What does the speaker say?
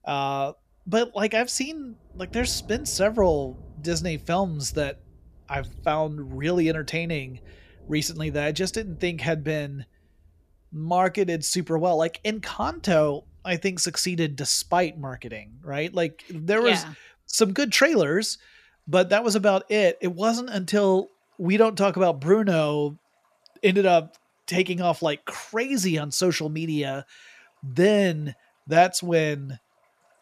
but like I've seen, like there's been several Disney films that, I've found really entertaining recently that I just didn't think had been marketed super well. Like Encanto, I think succeeded despite marketing. Right? Like there was yeah. some good trailers, but that was about it. It wasn't until we don't talk about Bruno ended up taking off like crazy on social media. Then that's when.